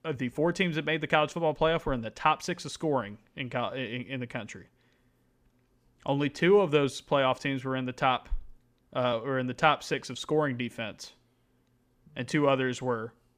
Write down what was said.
uh, the four teams that made the college football playoff were in the top six of scoring in college, in, in the country. Only two of those playoff teams were in the top, uh, were in the top six of scoring defense, and two others were